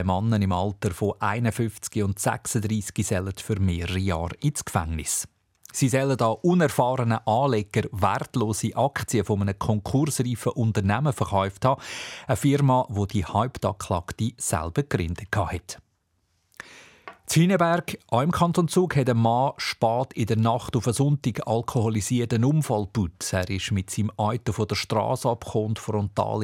Männer im Alter von 51 und 36 sollen für mehrere Jahre ins Gefängnis. Sie sollen da an unerfahrenen Anleger wertlose Aktien von einem konkursreifen Unternehmen verkauft haben. Eine Firma, die die Hauptanklagte selber gegründet hat. Zinnenberg, im einem Zug, hat ein Mann spät in der Nacht auf einen Sonntag alkoholisierten Umfallputz. Er ist mit seinem Auto von der Strasse abgekommen, frontal